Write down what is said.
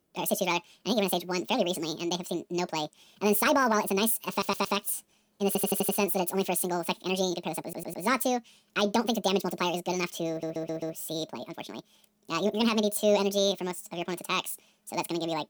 or stage twos, rather, I think even a stage one fairly recently, and they have seen no play. And then Cyball, while it's a nice effect in the sense that it's only for a single psychic energy, and you could pair this up with Zatu. I don't think the damage multiplier is good enough to see play. Unfortunately, uh, you, you're going to have maybe two energy for most of your opponent's attacks, so that's going to give you like